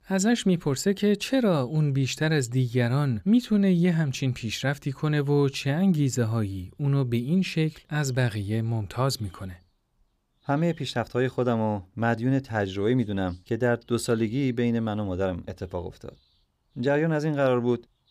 ازش میپرسه که چرا اون بیشتر از دیگران میتونه یه همچین پیشرفتی کنه و چه انگیزه هایی اونو به این شکل از بقیه ممتاز میکنه. همه پیشرفت های خودم و مدیون تجربه میدونم که در دو سالگی بین من و مادرم اتفاق افتاد. جریان از این قرار بود